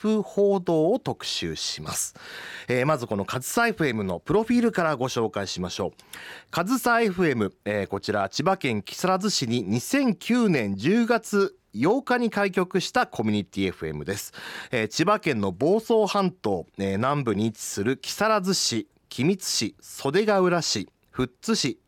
報道を特集します、えー、まずこのカズサイ FM のプロフィールからご紹介しましょうカズサイ FM、えー、こちら千葉県木更津市に2009年10月8日に開局したコミュニティ FM です、えー、千葉県の房総半島、えー、南部に位置する木更津市君津市袖ケ浦市富津市